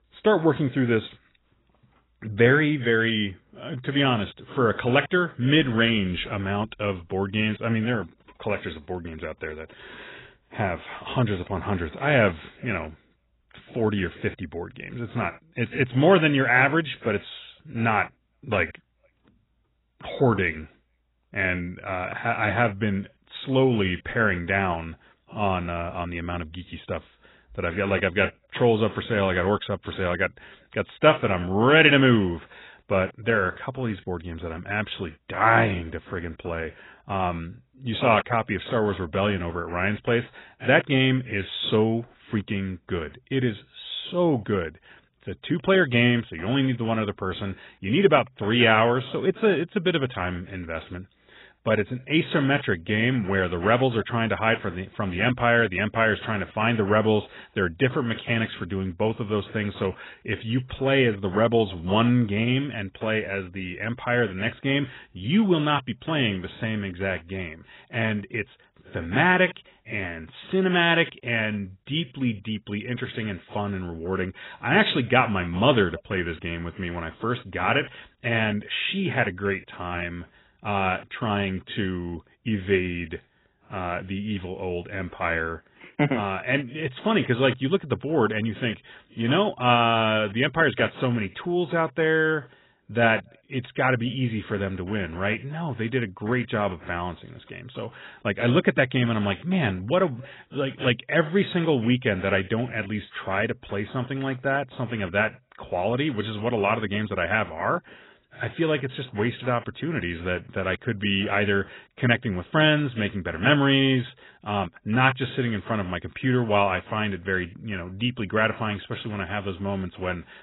start working through this very, very, to be honest for a collector mid range amount of board games i mean there are collectors of board games out there that have hundreds upon hundreds i have you know 40 or 50 board games it's not it's it's more than your average but it's not like hoarding and uh, ha- i have been slowly paring down on uh, on the amount of geeky stuff that i've got like i've got trolls up for sale i got orcs up for sale i got got stuff that i'm ready to move but there are a couple of these board games that I'm absolutely dying to friggin' play. Um, you saw a copy of Star Wars Rebellion over at Ryan's Place. That game is so freaking good. It is so good. It's a two player game, so you only need the one other person. You need about three hours, so it's a, it's a bit of a time investment. But it's an asymmetric game where the rebels are trying to hide from the, from the empire. The empire is trying to find the rebels. There are different mechanics for doing both of those things. So, if you play as the rebels one game and play as the empire the next game, you will not be playing the same exact game. And it's thematic and cinematic and deeply, deeply interesting and fun and rewarding. I actually got my mother to play this game with me when I first got it, and she had a great time. Uh, trying to evade uh, the evil old empire uh, and it's funny because like you look at the board and you think you know uh, the empire's got so many tools out there that it's got to be easy for them to win right no they did a great job of balancing this game so like i look at that game and i'm like man what a like like every single weekend that i don't at least try to play something like that something of that quality which is what a lot of the games that i have are I feel like it's just wasted opportunities that, that I could be either connecting with friends, making better memories, um, not just sitting in front of my computer while I find it very, you know, deeply gratifying, especially when I have those moments when,